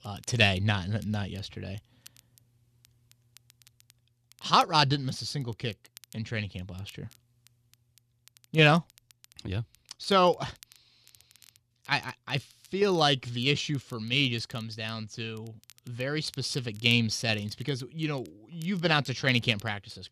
uh, today, not not yesterday. Hot Rod didn't miss a single kick in training camp last year. You know. Yeah. So, I I feel like the issue for me just comes down to. Very specific game settings because you know, you've been out to training camp practices,